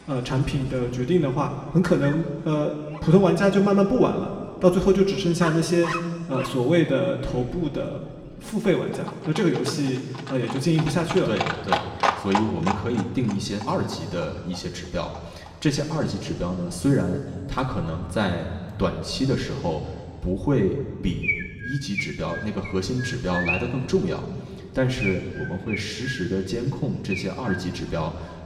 呃产品的决定的话，很可能呃普通玩家就慢慢不玩了，到最后就只剩下那些呃所谓的头部的付费玩家，那这个游戏呃也就经营不下去了。对对。所以我们可以定一些二级的一些指标，这些二级指标呢，虽然它可能在短期的时候不会比一级指标那个核心指标来得更重要，但是我们会实时的监控这些二级指标